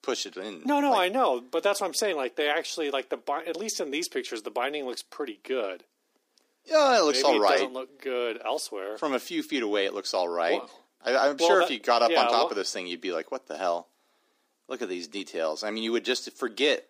push it in no no like, i know but that's what i'm saying like they actually like the at least in these pictures the binding looks pretty good yeah it looks Maybe all right it doesn't look good elsewhere from a few feet away it looks all right well, I, i'm well, sure that, if you got up yeah, on top well, of this thing you'd be like what the hell look at these details i mean you would just forget